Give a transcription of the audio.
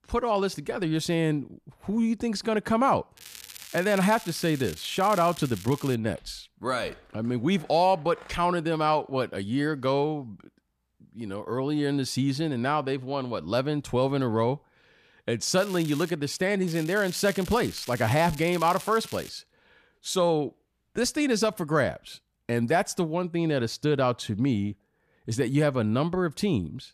Put all this together, you're saying, who do you think is going to come out? And then I have to say this shout out to the Brooklyn Nets. Right. I mean, we've all but counted them out, what, a year ago, you know, earlier in the season. And now they've won, what, 11, 12 in a row. And suddenly you look at the standings and they're in second place, like a half game out of first place. So this thing is up for grabs. And that's the one thing that has stood out to me is that you have a number of teams